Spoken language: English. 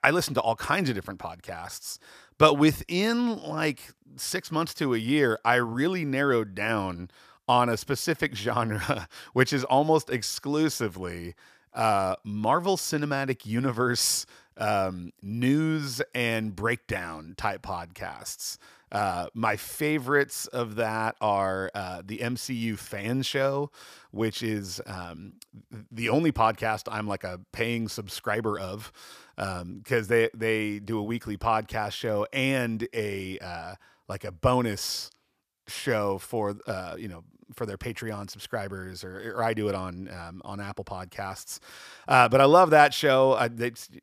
I listened to all kinds of different podcasts. But within like six months to a year, I really narrowed down on a specific genre, which is almost exclusively uh, Marvel Cinematic Universe um, news and breakdown type podcasts. Uh, my favorites of that are uh, the mcu fan show which is um, the only podcast i'm like a paying subscriber of because um, they, they do a weekly podcast show and a uh, like a bonus show for uh, you know for their patreon subscribers or, or i do it on um, on apple podcasts uh, but i love that show I, it's